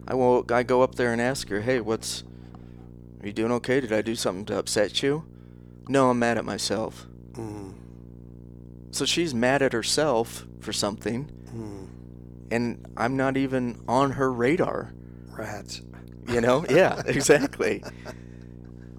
I won't, I go up there and ask her, hey, what's, are you doing okay? Did I do something to upset you? no i'm mad at myself. Mm. so she's mad at herself for something mm. and i'm not even on her radar Rats. you know yeah exactly